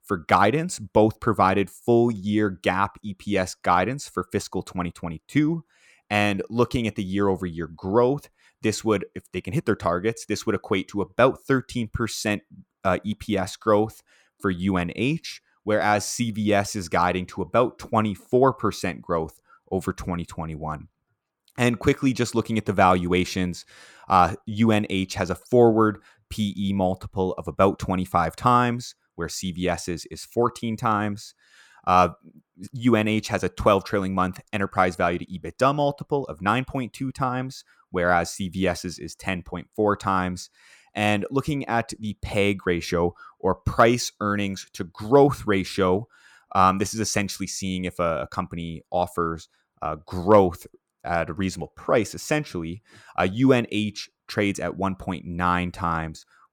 for guidance both provided full year gap eps guidance for fiscal 2022 and looking at the year over year growth this would if they can hit their targets this would equate to about 13% uh, eps growth for unh whereas cvs is guiding to about 24% growth over 2021 and quickly just looking at the valuations uh, unh has a forward pe multiple of about 25 times where CVS's is 14 times. Uh, UNH has a 12 trailing month enterprise value to EBITDA multiple of 9.2 times, whereas CVS's is 10.4 times. And looking at the PEG ratio or price earnings to growth ratio, um, this is essentially seeing if a company offers uh, growth at a reasonable price, essentially. Uh, UNH trades at 1.9 times,